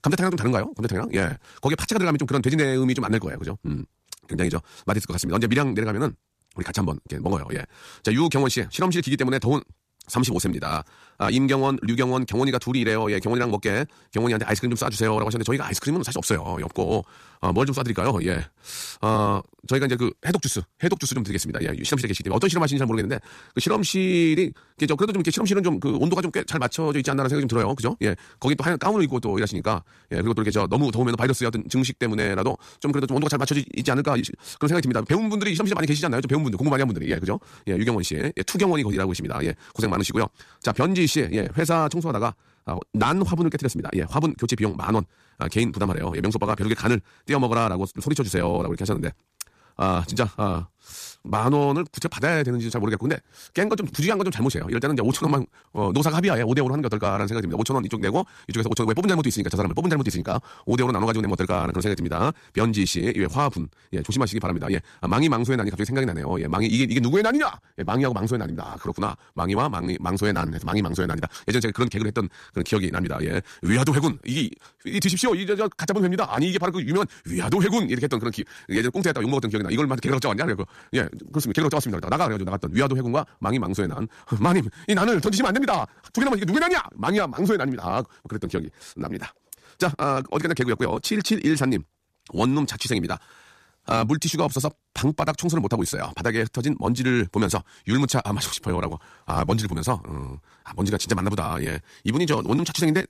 감자탕이랑 좀 다른가요? 감자탕이랑? 예. 거기에 파채가 들어가면 좀 그런 돼지내음이 좀안날 거예요. 그죠? 음. 굉장히 저, 맛있을 것 같습니다. 언제 미량 내려가면은, 우리 같이 한 번, 이렇게 먹어요. 예. 자, 유경원씨, 실험실 기기 때문에 더운 35세입니다. 아, 임경원, 류경원, 경원이가 둘이 이래요. 예, 경원이랑 먹게, 경원이한테 아이스크림 좀 쏴주세요. 라고 하셨는데, 저희가 아이스크림은 사실 없어요. 없고, 어, 아, 뭘좀 쏴드릴까요? 예, 어, 아, 저희가 이제 그 해독주스, 해독주스 좀 드리겠습니다. 예, 실험실에 계시기 때문에. 어떤 실험하시는지 잘 모르겠는데, 그 실험실이, 그, 저, 그래도 좀 이렇게 실험실은 좀 그, 온도가 좀꽤잘 맞춰져 있지 않나라는 생각이 좀 들어요. 그죠? 예. 거기 또 하얀 가운을 입고 또 일하시니까. 예. 그리고 또 이렇게 저, 너무 더우면 바이러스의 어떤 증식 때문에라도 좀 그래도 좀 온도가 잘 맞춰지, 있지 않을까. 그런 생각이 듭니다. 배운 분들이 실험실에 많이 계시지 않나요? 좀 배운 분들, 공부 많이 한 분들이. 예. 그죠? 예. 유경원 씨. 의 예. 투경원이 거기 일하고 계십니다. 예. 고생 많으시고요. 자, 변지 씨. 예. 회사 청소하다가 아, 난 화분을 깨뜨렸습니다 예, 화분 교체 비용 만원 아, 개인 부담하래요 예, 명수 오빠가 벼룩의 간을 떼어먹어라라고 소리쳐주세요라고 이렇게 하셨는데 아 진짜 아 만원을 구태 받아야 되는지도 잘 모르겠고 근데 깬건좀 부주의한 건좀 잘못이에요 이럴 때는 이제 오천 원만 어 노사가 합의하에 5대5로 하는 게 어떨까라는 생각이 듭니다. 5천 원 이쪽 내고 이쪽에서 5천 왜 뽑은 잘못도 있으니까 저 사람을 뽑은 잘못도 있으니까 5대5로 나눠가지고 내면 어떨까라는 그런 생각이 듭니다. 변지씨 이 화분 예 조심하시기 바랍니다. 예 아, 망이 망소의 난이 갑자기 생각이 나네요. 예 망이 이게 이게 누구의 난이냐? 예 망이하고 망소의 난입니다. 아 그렇구나. 망이와 망의, 망이, 망소의 난. 해서 망이 망소의 난이다. 예전에 제가 그런 개그를 했던 그런 기억이 납니다. 예. 위하도 회군. 이게, 이, 이, 드십시오. 이제, 저, 저, 가짜분 회입니다. 아니, 이게 바로 그 유명한 위하도 회군. 이렇게 했던 그런 기, 예전에 꽁채 했다가 욕먹었던 기억이 나. 이걸만 개그라고 쪄왔냐 그래갖고, 예. 그렇습니다. 개그라고 쪄왔습니다그랬다가 나가! 그래가지고 나갔던 위하도 회군과 망이 망소의 난. 마님, 이 난을 던지시면 안 됩니다. 두개넘어 이게 누구의 난이야 망이야 망소의 난입니다 아, 뭐 그랬던 기억이 납니다 자 아, 어디까지나 개그였고요 7714님 원룸 자취생입니다 아, 물티슈가 없어서 방바닥 청소를 못하고 있어요 바닥에 흩어진 먼지를 보면서 율무차 아, 마시고 싶어요 라고 아, 먼지를 보면서 음, 아, 먼지가 진짜 많나 보다 예, 이분이 저 원룸 자취생인데